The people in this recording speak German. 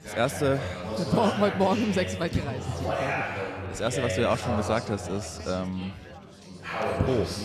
Das Erste. Heute, heute Morgen um sechs weit gereist. Das, ist sehr gut. das Erste, was du ja auch schon gesagt hast, ist. Ähm, Po.